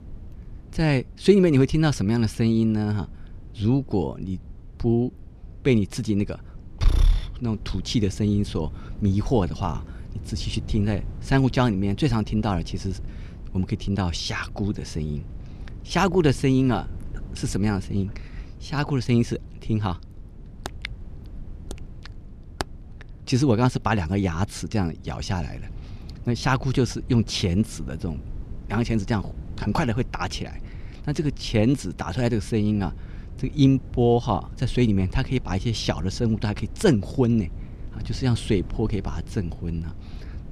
。在水里面你会听到什么样的声音呢？哈，如果你不被你自己那个。那种土气的声音所迷惑的话，你仔细去听，在珊瑚礁里面最常听到的，其实我们可以听到虾姑的声音。虾姑的声音啊，是什么样的声音？虾姑的声音是听哈，其实我刚刚是把两个牙齿这样咬下来的，那虾姑就是用钳子的这种两个钳子这样很快的会打起来，那这个钳子打出来的这个声音啊。这个音波哈，在水里面，它可以把一些小的生物都还可以震昏呢，啊，就是像水波可以把它震昏呢，